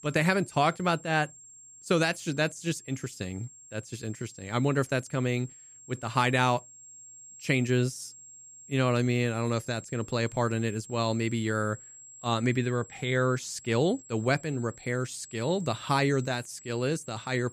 but they haven't talked about that. So that's just that's just interesting. That's just interesting. I wonder if that's coming with the hideout changes. You know what I mean? I don't know if that's going to play a part in it as well. Maybe your uh maybe the repair skill, the weapon repair skill, the higher that skill is, the higher